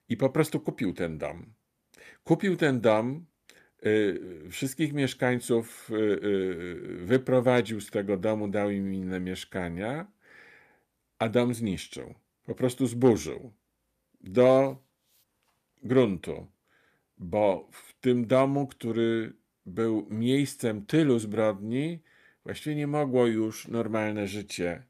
i po prostu kupił ten dom. Kupił ten dom, y, wszystkich mieszkańców y, y, wyprowadził z tego domu, dał im inne mieszkania, a dom zniszczył. Po prostu zburzył. Do gruntu. Bo w tym domu, który był miejscem tylu zbrodni, Właściwie nie mogło już normalne życie